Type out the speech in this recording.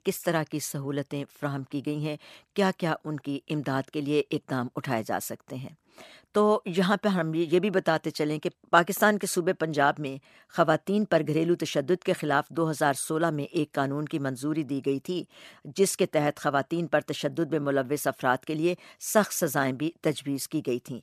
کس طرح کی سہولتیں فراہم کی گئی ہیں کیا کیا ان کی امداد کے لیے اقدام اٹھائے جا سکتے ہیں تو یہاں پہ ہم یہ بھی بتاتے چلیں کہ پاکستان کے صوبے پنجاب میں خواتین پر گھریلو تشدد کے خلاف دو ہزار سولہ میں ایک قانون کی منظوری دی گئی تھی جس کے تحت خواتین پر تشدد میں ملوث افراد کے لیے سخت سزائیں بھی تجویز کی گئی تھیں